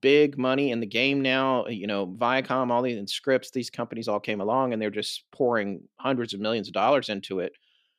big money in the game now you know viacom all these scripts these companies all came along and they're just pouring hundreds of millions of dollars into it